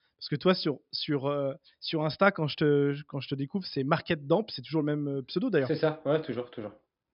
Parce que toi, sur, sur, euh, sur Insta, quand je, te, quand je te découvre, c'est Market Damp. C'est toujours le même pseudo, d'ailleurs. C'est ça. ouais toujours, toujours.